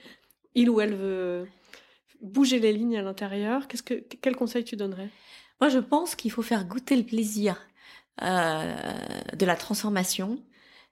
il ou elle veut bouger les lignes à l'intérieur Qu'est-ce que, Quel conseil tu donnerais moi, je pense qu'il faut faire goûter le plaisir euh, de la transformation